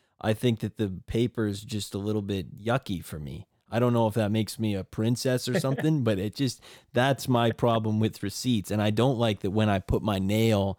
I think that the paper is just a little bit yucky for me. I don't know if that makes me a princess or something, but it just, that's my problem with receipts. And I don't like that when I put my nail,